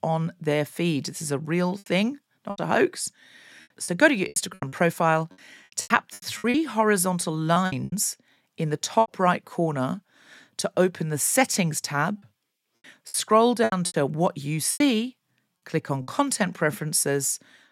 on their feed. This is a real thing, not a hoax. So go to your Instagram profile, tap the three horizontal lines in the top right corner to open the settings tab, scroll down to what you see. Click on content preferences,